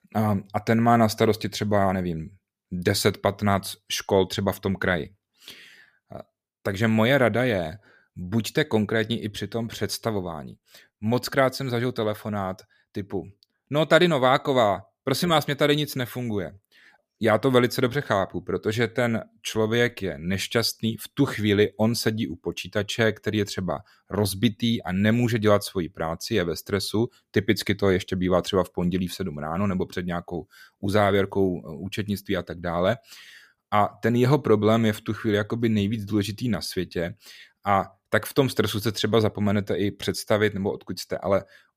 a ten má na starosti třeba, já nevím, 10-15 škol třeba v tom kraji. Takže moje rada je, buďte konkrétní i při tom představování. Mockrát jsem zažil telefonát typu, no tady Nováková, prosím vás, mě tady nic nefunguje. Já to velice dobře chápu, protože ten člověk je nešťastný, v tu chvíli on sedí u počítače, který je třeba rozbitý a nemůže dělat svoji práci, je ve stresu, typicky to ještě bývá třeba v pondělí v 7 ráno nebo před nějakou uzávěrkou účetnictví a tak dále. A ten jeho problém je v tu chvíli jakoby nejvíc důležitý na světě a tak v tom stresu se třeba zapomenete i představit, nebo odkud jste, ale